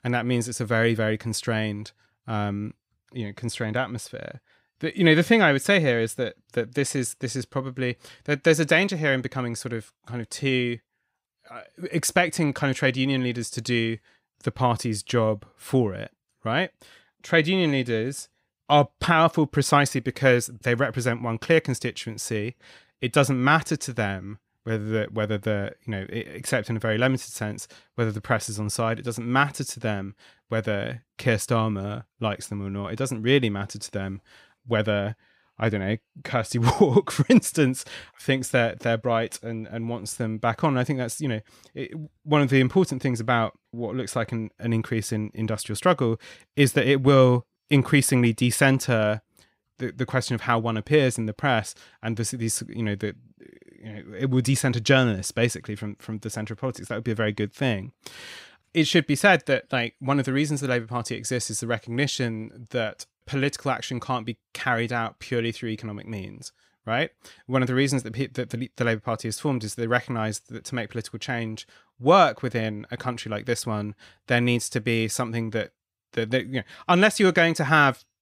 and that means it's a very, very constrained, um, you know, constrained atmosphere. But you know, the thing I would say here is that that this is this is probably that there's a danger here in becoming sort of kind of too uh, expecting kind of trade union leaders to do the party's job for it. Right? Trade union leaders are powerful precisely because they represent one clear constituency. It doesn't matter to them. Whether the, whether the, you know, except in a very limited sense, whether the press is on side. It doesn't matter to them whether Keir Starmer likes them or not. It doesn't really matter to them whether, I don't know, Kirsty Walk, for instance, thinks that they're bright and, and wants them back on. And I think that's, you know, it, one of the important things about what looks like an, an increase in industrial struggle is that it will increasingly decenter. The, the question of how one appears in the press and this, these, you know, that you know, it will decenter journalists basically from, from the center of politics. That would be a very good thing. It should be said that, like, one of the reasons the Labour Party exists is the recognition that political action can't be carried out purely through economic means, right? One of the reasons that, pe- that the, the Labour Party is formed is they recognize that to make political change work within a country like this one, there needs to be something that, that, that you know, unless you are going to have.